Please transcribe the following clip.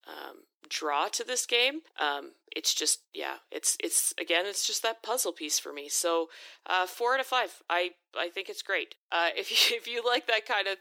um, draw to this game um it's just, yeah, it's, it's again, it's just that puzzle piece for me. So, uh, four out of five. I, I think it's great. Uh, if you, if you like that kind of